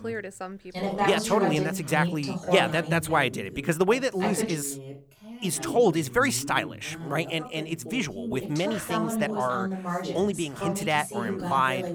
to some people. Yeah, totally, and that's exactly, yeah, that that's why I did it because the way that Luz is is told is very stylish, right? And and it's visual with many things that are only being hinted at or implied